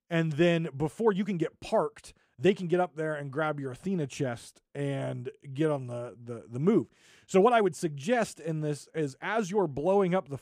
and then before you can get parked. They can get up there and grab your Athena chest and get on the, the the move. So, what I would suggest in this is as you're blowing up the